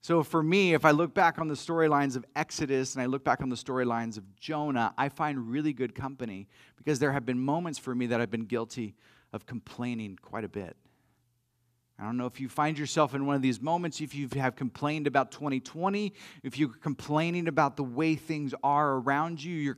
So, for me, if I look back on the storylines of Exodus and I look back on the storylines of Jonah, I find really good company because there have been moments for me that I've been guilty of complaining quite a bit. I don't know if you find yourself in one of these moments, if you have complained about 2020, if you're complaining about the way things are around you,